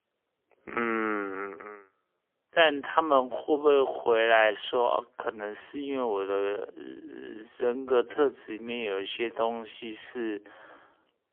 ，但他们会不会回来说，啊、可能是因为我的人格特质里面有一些东西是